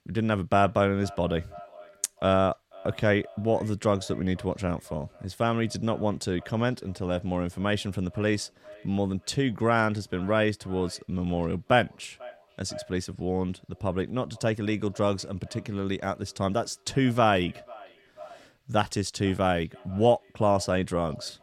who didn't have a bad bone in his body. Uh, okay, what are the drugs that we need to watch out for? His family did not want to comment until they have more information from the police. But more than two grand has been raised towards a Memorial Bench. Essex police have warned the public not to take illegal drugs and particularly at this time. That's too vague. That is too vague. What class A drugs?